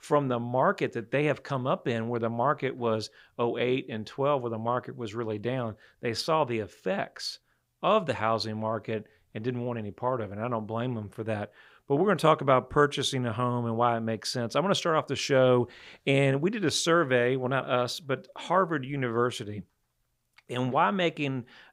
from the market that they have come up in, where the market was 08 and 12, where the market was really down, they saw the effects of the housing market and didn't want any part of it. And I don't blame them for that. Well, we're going to talk about purchasing a home and why it makes sense. I'm going to start off the show. And we did a survey, well, not us, but Harvard University, and why making